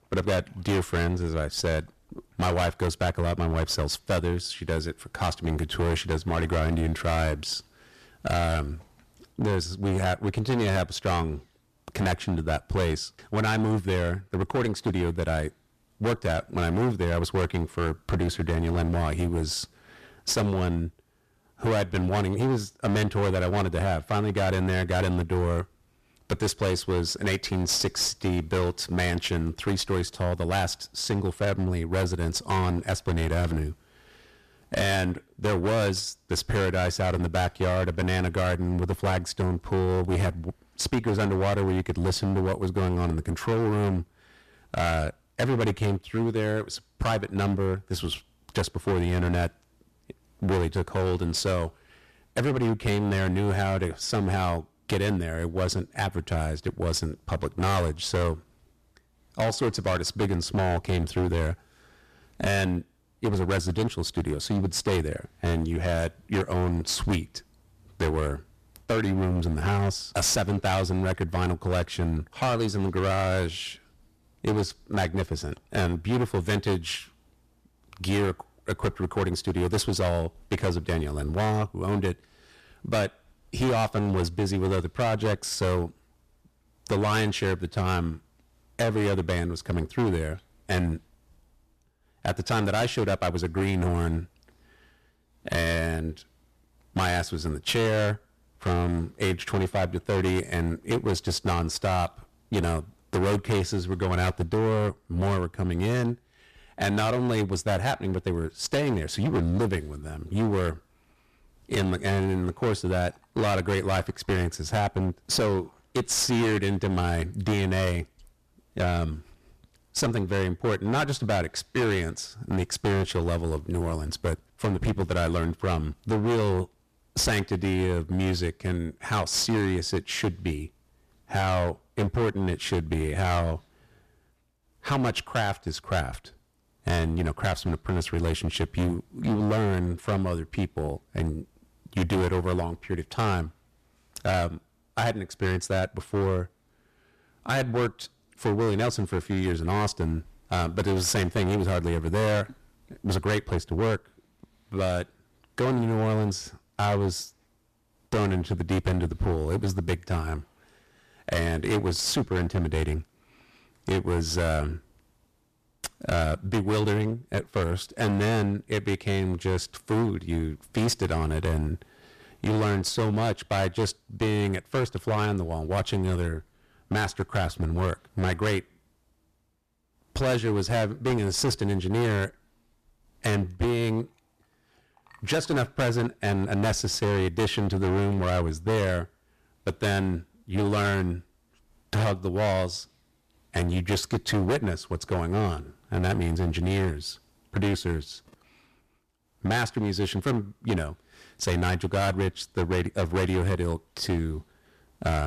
but I've got dear friends, as I've said. My wife goes back a lot. My wife sells feathers. She does it for costuming couture. She does Mardi Gras Indian tribes. Um, there's, we, ha- we continue to have a strong connection to that place. When I moved there, the recording studio that I worked at, when I moved there, I was working for producer Daniel Lenoir. He was someone who I'd been wanting, he was a mentor that I wanted to have. Finally got in there, got in the door. But this place was an 1860 built mansion, three stories tall, the last single family residence on Esplanade Avenue. And there was this paradise out in the backyard a banana garden with a flagstone pool. We had speakers underwater where you could listen to what was going on in the control room. Uh, everybody came through there. It was a private number. This was just before the internet really took hold. And so everybody who came there knew how to somehow. Get in there. It wasn't advertised. It wasn't public knowledge. So, all sorts of artists, big and small, came through there. And it was a residential studio. So, you would stay there and you had your own suite. There were 30 rooms in the house, a 7,000 record vinyl collection, Harley's in the garage. It was magnificent and beautiful, vintage gear equipped recording studio. This was all because of Daniel Lenoir, who owned it. But he often was busy with other projects. So, the lion's share of the time, every other band was coming through there. And at the time that I showed up, I was a greenhorn. And my ass was in the chair from age 25 to 30. And it was just nonstop. You know, the road cases were going out the door. More were coming in. And not only was that happening, but they were staying there. So, you were living with them. You were. In the and in the course of that, a lot of great life experiences happened. So it seared into my DNA, um, something very important. Not just about experience and the experiential level of New Orleans, but from the people that I learned from the real sanctity of music and how serious it should be, how important it should be, how how much craft is craft, and you know, craftsman apprentice relationship. You you learn from other people and. You do it over a long period of time. Um, I hadn't experienced that before. I had worked for Willie Nelson for a few years in Austin, uh, but it was the same thing. He was hardly ever there. It was a great place to work. But going to New Orleans, I was thrown into the deep end of the pool. It was the big time. And it was super intimidating. It was. Um, uh, bewildering at first, and then it became just food. You feasted on it, and you learned so much by just being at first a fly on the wall, and watching other master craftsmen work. My great pleasure was having being an assistant engineer, and being just enough present and a necessary addition to the room where I was there. But then you learn to hug the walls, and you just get to witness what's going on and that means engineers producers master musician from you know say nigel godrich the radio, of radiohead ilk to uh,